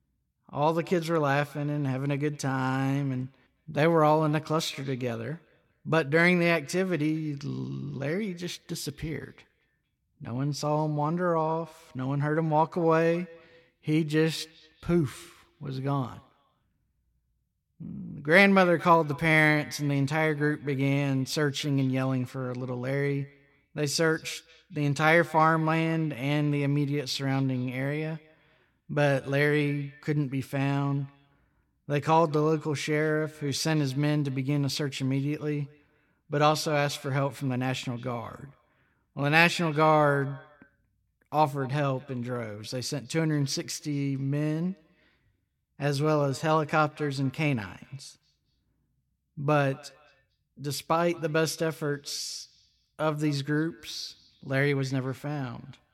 all the kids were laughing and having a good time and they were all in a cluster together. But during the activity, Larry just disappeared. No one saw him wander off, no one heard him walk away. He just poof, was gone. Grandmother called the parents and the entire group began searching and yelling for little Larry. They searched the entire farmland and the immediate surrounding area, but Larry couldn't be found they called the local sheriff who sent his men to begin a search immediately but also asked for help from the national guard well the national guard offered help in droves they sent 260 men as well as helicopters and canines but despite the best efforts of these groups larry was never found